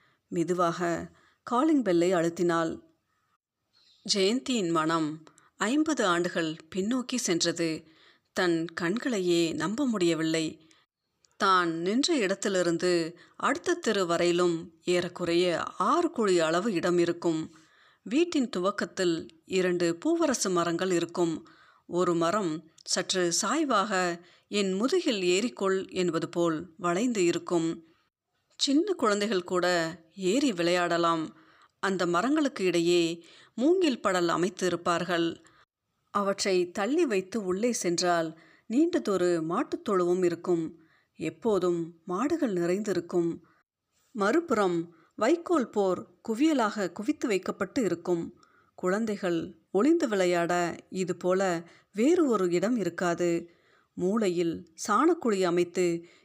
மெதுவாக காலிங் பெல்லை அழுத்தினாள் ஜெயந்தியின் மனம் ஐம்பது ஆண்டுகள் பின்னோக்கி சென்றது தன் கண்களையே நம்ப முடியவில்லை தான் நின்ற இடத்திலிருந்து அடுத்த தெரு வரையிலும் ஏறக்குறைய ஆறு குழி அளவு இடம் இருக்கும் வீட்டின் துவக்கத்தில் இரண்டு பூவரசு மரங்கள் இருக்கும் ஒரு மரம் சற்று சாய்வாக என் முதுகில் ஏறிக்கொள் என்பது போல் வளைந்து இருக்கும் சின்ன குழந்தைகள் கூட ஏறி விளையாடலாம் அந்த மரங்களுக்கு இடையே மூங்கில் படல் அமைத்து இருப்பார்கள் அவற்றை தள்ளி வைத்து உள்ளே சென்றால் நீண்டதொரு மாட்டுத் மாட்டுத்தொழுவும் இருக்கும் எப்போதும் மாடுகள் நிறைந்திருக்கும் மறுபுறம் வைக்கோல் போர் குவியலாக குவித்து வைக்கப்பட்டு இருக்கும் குழந்தைகள் ஒளிந்து விளையாட இதுபோல வேறு ஒரு இடம் இருக்காது மூளையில் சாணக்குழி அமைத்து